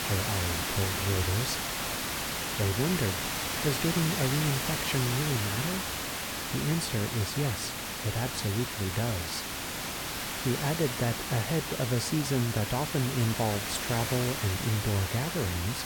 al Ali told Reuters. They wondered does getting a reinfection really matter? The answer is yes, it absolutely does. He added that ahead of a season that often involves travel and indoor gatherings,